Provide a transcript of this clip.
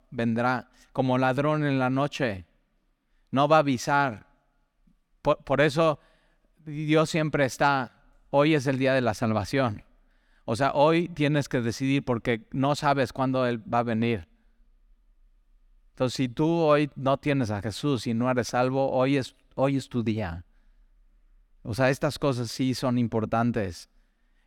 vendrá como ladrón en la noche. No va a avisar. Por, por eso Dios siempre está. Hoy es el día de la salvación. O sea, hoy tienes que decidir porque no sabes cuándo Él va a venir. Entonces, si tú hoy no tienes a Jesús y no eres salvo, hoy es, hoy es tu día. O sea, estas cosas sí son importantes.